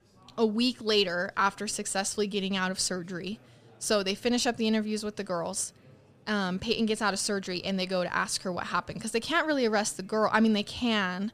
a week later after successfully getting out of surgery so they finish up the interviews with the girls. Um, Peyton gets out of surgery and they go to ask her what happened because they can't really arrest the girl. I mean, they can,